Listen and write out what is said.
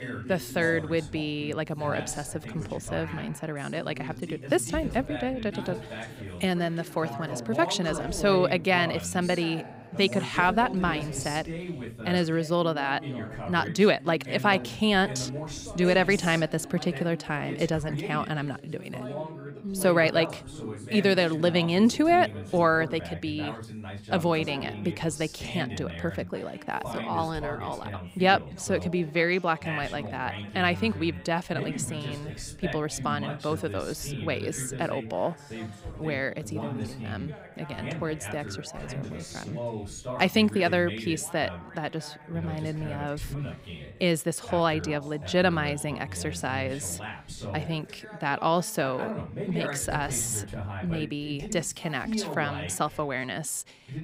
The third would be like a more obsessive compulsive mindset around it. Like, I have to do it this time every day. Da, da, da. And then the fourth one is perfectionism. So, again, if somebody, they could have that mindset and as a result of that, not do it. Like, if I can't do it every time at this particular time, it doesn't count and I'm not doing it. Mm-hmm. So, right? Like, either they're living into it or they could be. Avoiding it because they can't do it perfectly like that. So, all in or all out. Yep. So, it could be very black and white like that. And I think we've definitely seen people respond in both of those ways at Opal, where it's either leading them again towards the exercise or away from. I think the other piece that that just reminded me of is this whole idea of legitimizing exercise. I think that also makes us maybe disconnect from self awareness